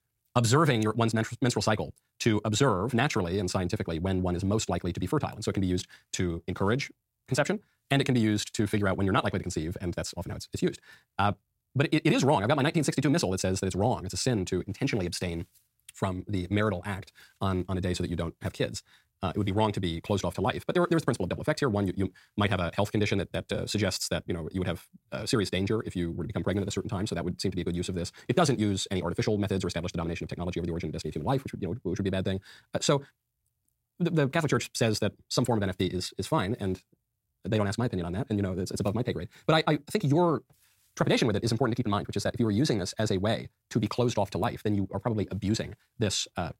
observing your one's men- menstrual cycle to observe naturally and scientifically when one is most likely to be fertile and so it can be used to encourage Conception, and it can be used to figure out when you're not likely to conceive, and that's often how it's, it's used. Uh, but it, it is wrong. I've got my 1962 missile that says that it's wrong. It's a sin to intentionally abstain from the marital act on, on a day so that you don't have kids. Uh, it would be wrong to be closed off to life. But there were there is the principle of double effect here. One, you you might have a health condition that that uh, suggests that you know you would have uh, serious danger if you were to become pregnant at a certain time, so that would seem to be a good use of this. It doesn't use any artificial methods or establish the domination of technology over the origin and destiny of human life, which would you know would, which would be a bad thing uh, so the the Catholic Church says that some form of nfp is is fine and they don't ask my opinion on that, and you know it's it's above my pay grade. but I, I think your trepidation with it is important to keep in mind, which is that if you are using this as a way to be closed off to life, then you are probably abusing this uh,